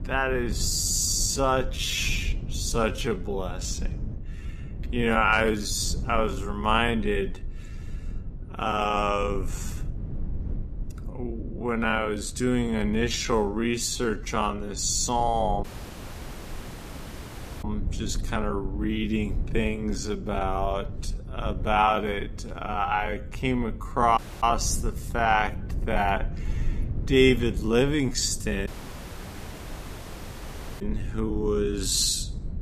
that is such such a blessing. You know, I was, I was reminded of when I was doing initial research on this Psalm, just kind of reading things about, about it. Uh, I came across the fact that David Livingston, who was